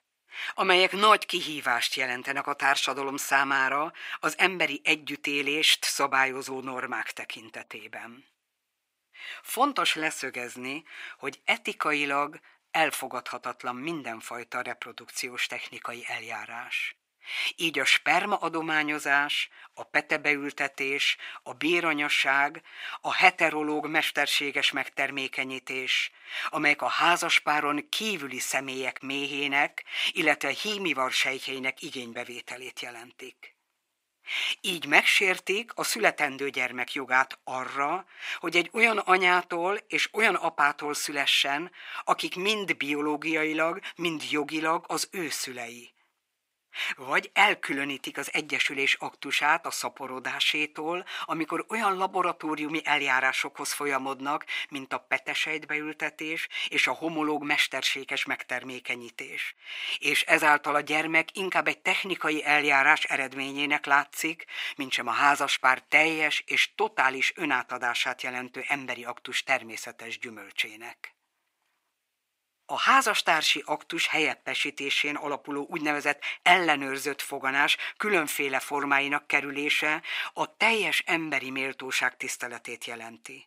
amelyek nagy kihívást jelentenek a társadalom számára az emberi együttélést szabályozó normák tekintetében. Fontos leszögezni, hogy etikailag elfogadhatatlan mindenfajta reprodukciós technikai eljárás. Így a spermaadományozás, a petebeültetés, a béranyaság, a heterológ mesterséges megtermékenyítés, amelyek a házaspáron kívüli személyek méhének, illetve a hímivar sejtjének igénybevételét jelentik. Így megsértik a születendő gyermek jogát arra, hogy egy olyan anyától és olyan apától szülessen, akik mind biológiailag, mind jogilag az ő szülei. Vagy elkülönítik az egyesülés aktusát a szaporodásétól, amikor olyan laboratóriumi eljárásokhoz folyamodnak, mint a petesejtbeültetés és a homológ mesterséges megtermékenyítés. És ezáltal a gyermek inkább egy technikai eljárás eredményének látszik, mint sem a házaspár teljes és totális önátadását jelentő emberi aktus természetes gyümölcsének. A házastársi aktus helyettesítésén alapuló úgynevezett ellenőrzött foganás különféle formáinak kerülése a teljes emberi méltóság tiszteletét jelenti,